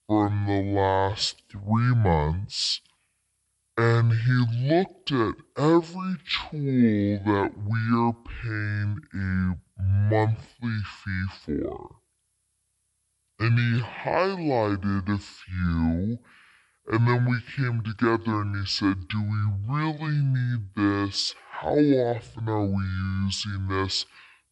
from the last three months and he looked at every tool that we are paying a monthly fee for. And he highlighted a few. And then we came together and he said, Do we really need this? How often are we using this?